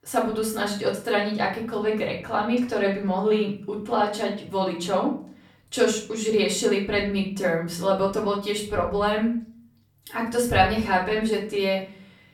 sa budú snažiť odstrániť akékoľvek reklamy, ktoré by mohli utláčať voličov, čo už riešili pred midterms, lebo to bol tiež problém, ak to správne chápem, že tie,